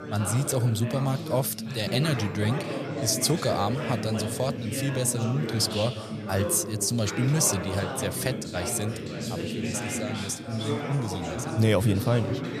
man sieht es auch im Supermarkt oft. Der Energy Drink ist zuckerarm, hat dann sofort einen viel besseren Nutri-Score als jetzt zum Beispiel Nüsse, die halt sehr fettreich sind. Aber ich würde jetzt nicht sagen, dass die unbedingt ungesünder sind. Nee, auf jeden Fall nicht.